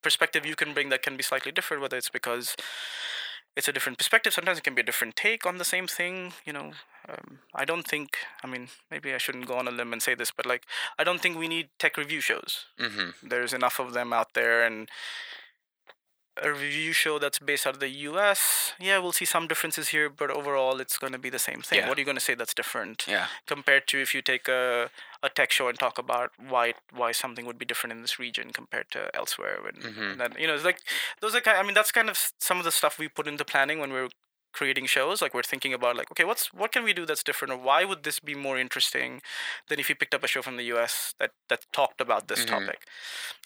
perspective you can bring that can be slightly different. Whether it's because it's a different perspective, sometimes it can be a different take on the same thing. You know, um, I don't think. I mean, maybe I shouldn't go on a limb and say this, but like, I don't think we need tech review shows. Mm-hmm. There's enough of them out there, and a review show that's based out of the U.S. Yeah, we'll see some differences here, but overall, it's going to be the same thing. Yeah. What are you going to say that's different? Yeah, compared to if you take a a tech show and talk about why why something would be different in this region compared to elsewhere, when, mm-hmm. and then, you know, it's like those are kind. Of, I mean, that's kind of some of the stuff we put into planning when we're. Creating shows like we're thinking about, like, okay, what's what can we do that's different, or why would this be more interesting than if you picked up a show from the U.S. that that talked about this mm-hmm. topic?